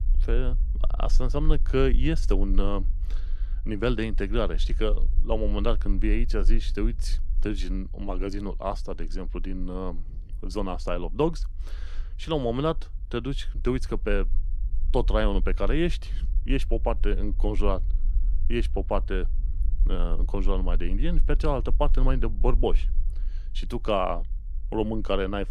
Fee, asta înseamnă că este un nivel de integrare. Știi că la un moment dat când vii aici zici și te uiți te duci în magazinul asta, de exemplu, din uh, zona Style of Dogs și la un moment dat te duci, te uiți că pe tot raionul pe care ești, ești pe o parte înconjurat, ești pe o parte, uh, înconjurat numai de indieni și pe cealaltă parte numai de bărboși. Și tu ca român care n-ai